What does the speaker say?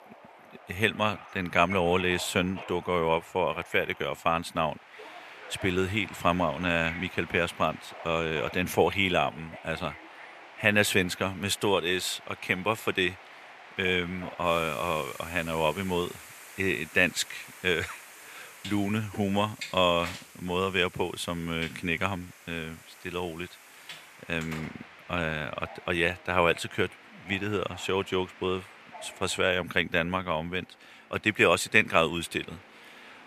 øh, Helmer, den gamle overlæges søn, dukker jo op for at retfærdiggøre farens navn, spillet helt fremragende af Michael Persbrandt, og, øh, og den får hele armen, altså han er svensker med stort S, og kæmper for det, øh, og, og, og, og han er jo op imod et øh, dansk øh, lune humor, og måde at være på, som øh, knækker ham øh, stille og roligt. Øhm, og, og, og ja, der har jo altid kørt vidtigheder og sjove jokes både fra Sverige omkring Danmark og omvendt og det bliver også i den grad udstillet